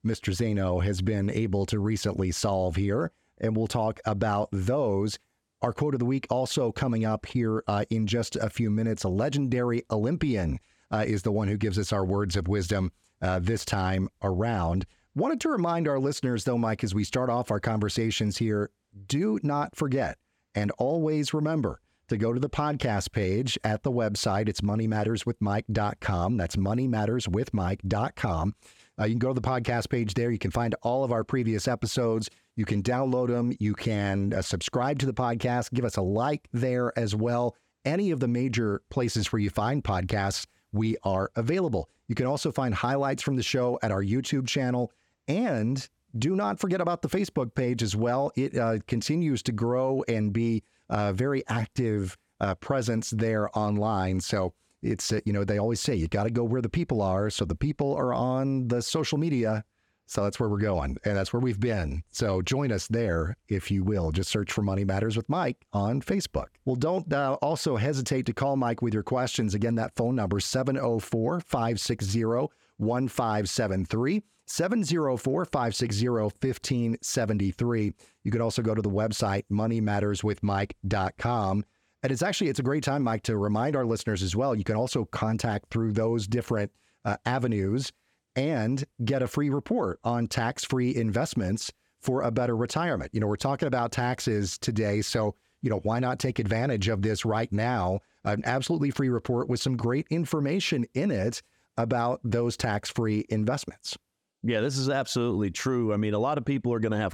Mr. Zeno has been able to recently solve here. And we'll talk about those. Our quote of the week also coming up here uh, in just a few minutes. A legendary Olympian uh, is the one who gives us our words of wisdom uh, this time around. Wanted to remind our listeners, though, Mike, as we start off our conversations here, do not forget and always remember. To go to the podcast page at the website. It's moneymatterswithmike.com. That's moneymatterswithmike.com. Uh, you can go to the podcast page there. You can find all of our previous episodes. You can download them. You can uh, subscribe to the podcast. Give us a like there as well. Any of the major places where you find podcasts, we are available. You can also find highlights from the show at our YouTube channel. And do not forget about the Facebook page as well. It uh, continues to grow and be uh, very active uh, presence there online so it's you know they always say you got to go where the people are so the people are on the social media so that's where we're going and that's where we've been so join us there if you will just search for money matters with mike on facebook well don't uh, also hesitate to call mike with your questions again that phone number 704 560 1573 704-560-1573. you could also go to the website moneymatterswithmike.com. and it's actually, it's a great time, mike, to remind our listeners as well. you can also contact through those different uh, avenues and get a free report on tax-free investments for a better retirement. you know, we're talking about taxes today, so you know, why not take advantage of this right now? an absolutely free report with some great information in it about those tax-free investments. Yeah, this is absolutely true. I mean, a lot of people are going to have